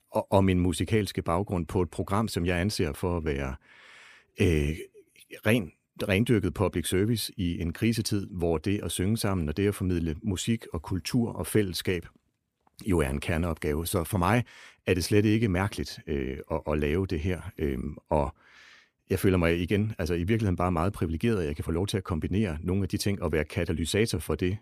og, og min musikalske baggrund på et program, som jeg anser for at være øh, ren, rendyrket public service i en krisetid, hvor det at synge sammen og det at formidle musik og kultur og fællesskab jo er en kerneopgave. Så for mig er det slet ikke mærkeligt øh, at, at lave det her, øh, og jeg føler mig igen, altså i virkeligheden bare meget privilegeret, at jeg kan få lov til at kombinere nogle af de ting og være katalysator for det